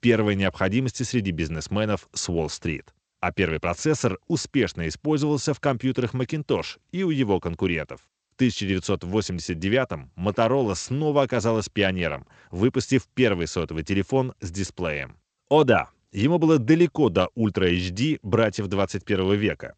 первой необходимости среди бизнесменов с Уолл-стрит. А первый процессор успешно использовался в компьютерах Макинтош и у его конкурентов. В 1989-м Моторола снова оказалась пионером, выпустив первый сотовый телефон с дисплеем. О да! Ему было далеко до Ultra HD братьев 21 века.